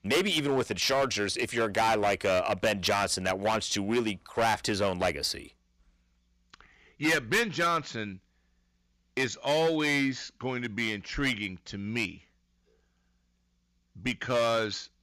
Maybe even with the Chargers, if you're a guy like a, a Ben Johnson that wants to really craft his own legacy. Yeah, Ben Johnson is always going to be intriguing to me because